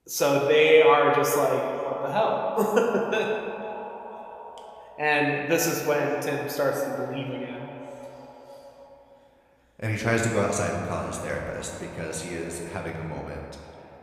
So they are just like, what the hell? and this is when Tim starts to believe again. And he tries to go outside and call his therapist because he is having a moment.